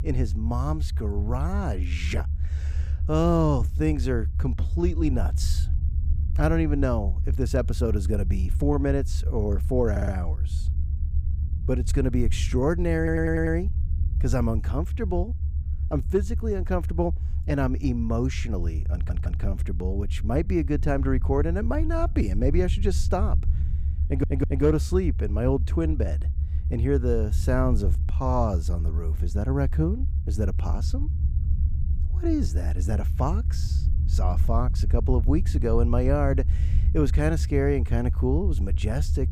in his mom's garage. Oh, things are completely nuts. I don't even know if this episode is going to be four minutes or four hours, but it's going to be extraordinary because I'm uncomfortable. I'm physically uncomfortable and I'm emotionally uncomfortable, which might be a good time to record and it might not be. And maybe I should just stop and go to sleep in my old twin bed and hear the sounds of paws on the roof. Is that a raccoon? Is that a possum? What is that? Is that a fox? Saw a fox a couple of weeks ago in my yard. It was kind of scary and kind of cool. It was majestic,